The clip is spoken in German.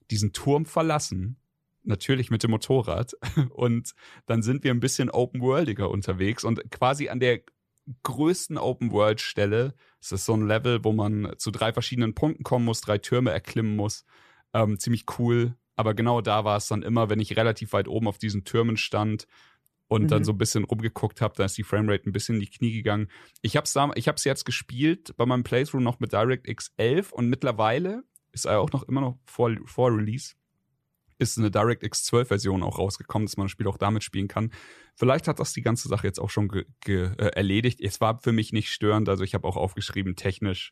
diesen Turm verlassen, natürlich mit dem Motorrad, und dann sind wir ein bisschen open-worldiger unterwegs und quasi an der größten Open-World-Stelle. Das ist so ein Level, wo man zu drei verschiedenen Punkten kommen muss, drei Türme erklimmen muss. Ähm, ziemlich cool. Aber genau da war es dann immer, wenn ich relativ weit oben auf diesen Türmen stand und mhm. dann so ein bisschen rumgeguckt habe, da ist die Framerate ein bisschen in die Knie gegangen. Ich habe es jetzt gespielt bei meinem Playthrough noch mit DirectX 11 und mittlerweile ist er auch noch immer noch vor, vor Release. Ist eine DirectX12-Version auch rausgekommen, dass man das Spiel auch damit spielen kann. Vielleicht hat das die ganze Sache jetzt auch schon ge- ge- erledigt. Es war für mich nicht störend. Also ich habe auch aufgeschrieben, technisch